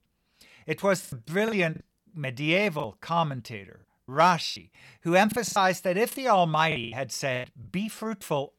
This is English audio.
It was the brilliant medieval commentator, Rashi, who emphasized that if the Almighty had said, Be fruitful